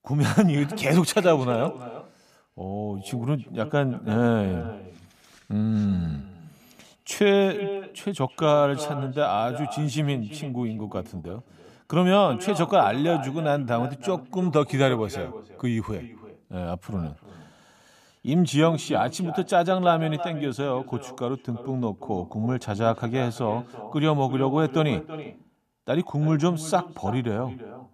구매한 이유도 계속 찾아보나요? 오, 이 친구는 약간, 예, 음, 최, 최저가를 찾는데 아주 진심인 친구인 것 같은데요. 그러면 최저가 알려주고 난 다음에 도 조금 더 기다려보세요. 그 이후에. 예, 앞으로는. 임지영 씨, 아침부터 짜장라면이 땡겨서요. 고춧가루 듬뿍 넣고 국물 자작하게 해서 끓여 먹으려고 했더니 딸이 국물 좀싹 버리래요.